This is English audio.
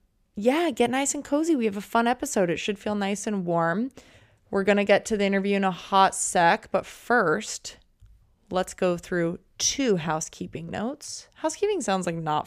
yeah, get nice and cozy. We have a fun episode. It should feel nice and warm. We're going to get to the interview in a hot sec. But first, let's go through. Two housekeeping notes. Housekeeping sounds like not